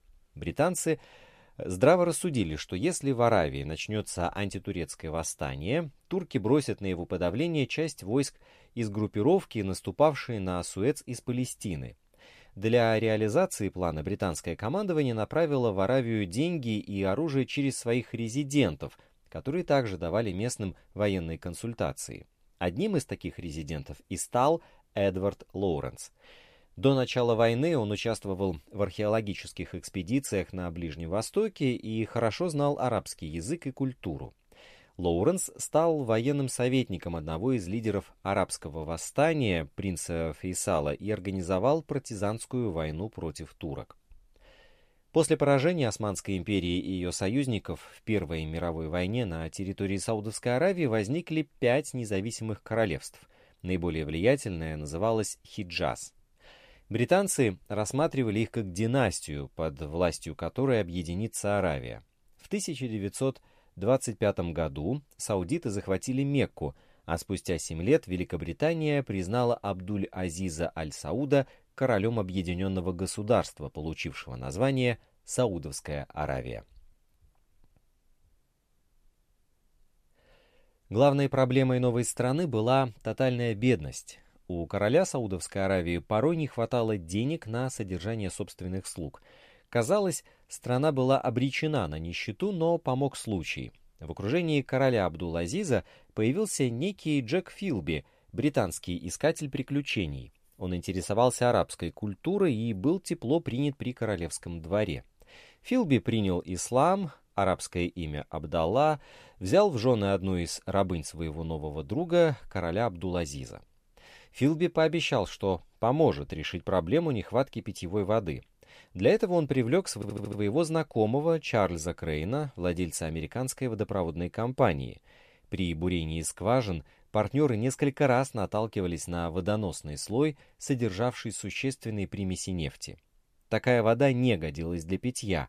Британцы здраво рассудили, что если в Аравии начнется антитурецкое восстание, турки бросят на его подавление часть войск из группировки, наступавшей на Суэц из Палестины. Для реализации плана британское командование направило в Аравию деньги и оружие через своих резидентов которые также давали местным военные консультации. Одним из таких резидентов и стал Эдвард Лоуренс. До начала войны он участвовал в археологических экспедициях на Ближнем Востоке и хорошо знал арабский язык и культуру. Лоуренс стал военным советником одного из лидеров арабского восстания, принца Фейсала, и организовал партизанскую войну против турок. После поражения Османской империи и ее союзников в Первой мировой войне на территории Саудовской Аравии возникли пять независимых королевств. Наиболее влиятельное называлось Хиджаз. Британцы рассматривали их как династию, под властью которой объединится Аравия. В 1925 году саудиты захватили Мекку, а спустя семь лет Великобритания признала Абдуль-Азиза Аль-Сауда королем объединенного государства, получившего название Саудовская Аравия. Главной проблемой новой страны была тотальная бедность. У короля Саудовской Аравии порой не хватало денег на содержание собственных слуг. Казалось, страна была обречена на нищету, но помог случай. В окружении короля Абдул Азиза появился некий Джек Филби, британский искатель приключений. Он интересовался арабской культурой и был тепло принят при королевском дворе. Филби принял ислам, арабское имя Абдалла, взял в жены одну из рабынь своего нового друга, короля Абдулазиза. Филби пообещал, что поможет решить проблему нехватки питьевой воды. Для этого он привлек своего знакомого Чарльза Крейна, владельца американской водопроводной компании – при бурении скважин партнеры несколько раз наталкивались на водоносный слой, содержавший существенные примеси нефти. Такая вода не годилась для питья,